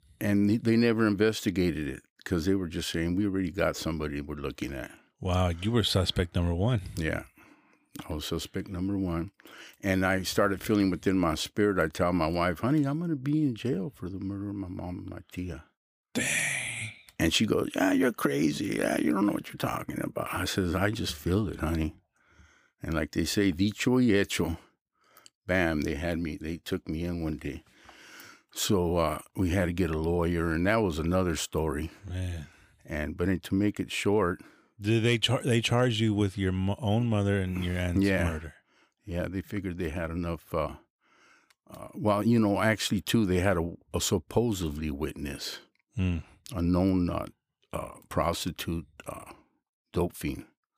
and they never investigated it because they were just saying we already got somebody we're looking at. Wow, you were suspect number one. Yeah, I was suspect number one, and I started feeling within my spirit. I tell my wife, honey, I'm gonna be in jail for the murder of my mom and my tia. Dang. And she goes, "Yeah, you're crazy. Yeah, you don't know what you're talking about." I says, "I just feel it, honey." And like they say, y yecho," bam! They had me. They took me in one day. So uh, we had to get a lawyer, and that was another story. Man. And but in, to make it short, did they char- they charge you with your mo- own mother and your aunt's yeah. murder? Yeah, they figured they had enough. Uh, uh, well, you know, actually, too, they had a, a supposedly witness. Mm. A known uh, uh, prostitute, uh, dope fiend,